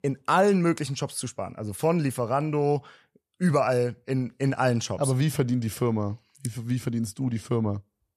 in allen möglichen Shops zu sparen. Also von Lieferando, überall in, in allen Shops. Aber wie verdient die Firma? Wie verdienst du die Firma?